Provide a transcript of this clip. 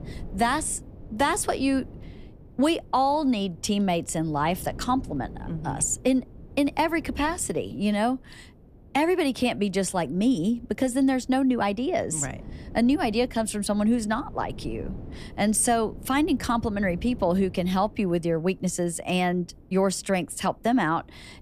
That's that's what you. We all need teammates in life that complement mm-hmm. us in in every capacity, you know. Everybody can't be just like me because then there's no new ideas. Right. A new idea comes from someone who's not like you. And so finding complementary people who can help you with your weaknesses and your strengths help them out